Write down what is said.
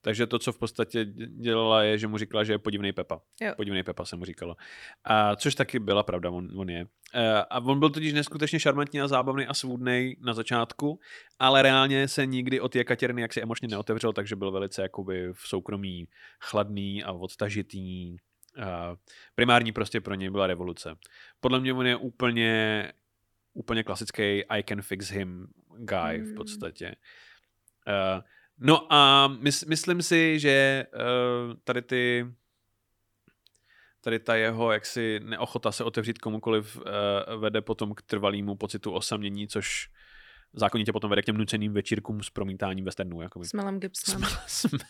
Takže to, co v podstatě dělala, je, že mu říkala, že je podivný Pepa. Podivný Pepa se mu říkalo. A, což taky byla pravda, on, on je. A on byl totiž neskutečně šarmantní a zábavný a svůdný na začátku, ale reálně se nikdy od té jak jaksi emočně neotevřel, takže byl velice jakoby v soukromí chladný a odtažitý. A primární prostě pro něj byla revoluce. Podle mě on je úplně, úplně klasický I can fix him guy v podstatě. Mm. Uh, No a myslím si, že tady ty tady ta jeho jaksi neochota se otevřít komukoliv vede potom k trvalýmu pocitu osamění, což zákonitě potom vede k těm nuceným večírkům s promítáním westernů. S